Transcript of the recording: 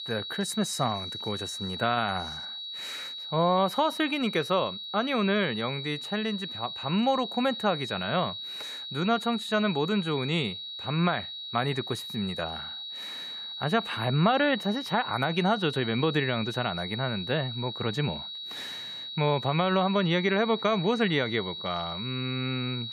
The Christmas Song 듣고 오셨습니다 어, 서슬기님께서 아니 오늘 영디 챌린지 바, 반모로 코멘트하기잖아요 누나 청취자는 모든 좋으니 반말 많이 듣고 싶습니다 아, 제가 반말을 사실 잘안 하긴 하죠 저희 멤버들이랑도 잘안 하긴 하는데 뭐 그러지 뭐뭐 반말로 한번 이야기를 해볼까 무엇을 이야기해볼까 음